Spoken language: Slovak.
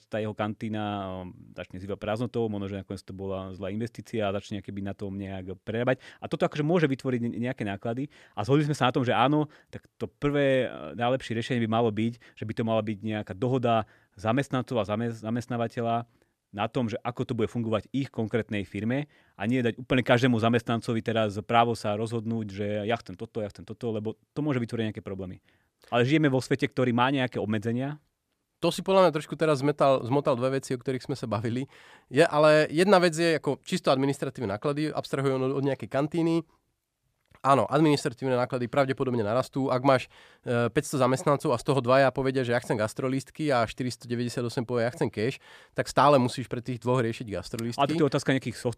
tá jeho kantína začne no, zýba prázdnotou, možno že nakoniec to bola zlá investícia a začne by na tom nejak prerábať. A toto akože môže vytvoriť nejaké náklady a zhodli sme sa na tom, že áno, tak to prvé najlepšie riešenie by malo byť, že by to mala byť nejaká dohoda zamestnancov a zamestnávateľa na tom, že ako to bude fungovať ich konkrétnej firme a nie dať úplne každému zamestnancovi teraz právo sa rozhodnúť, že ja chcem toto, ja chcem toto, lebo to môže vytvoriť nejaké problémy. Ale žijeme vo svete, ktorý má nejaké obmedzenia. To si podľa mňa trošku teraz zmetal, zmotal dve veci, o ktorých sme sa bavili. Je, ale jedna vec je ako čisto administratívne náklady, abstrahujú od, od nejakej kantíny. Áno, administratívne náklady pravdepodobne narastú. Ak máš 500 zamestnancov a z toho dvaja povedia, že ja chcem gastrolístky a 498 povie, že ja chcem cash, tak stále musíš pre tých dvoch riešiť gastrolístky. A to je otázka nejakých